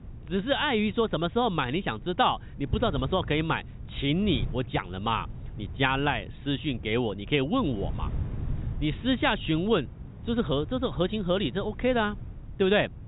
，只是碍于说什么时候买，你想知道，你不知道什么时候可以买，请你我讲了嘛，你加赖私讯给我，你可以问我嘛，你私下询问这是合这是合情合理，这 OK 的、啊，对不对？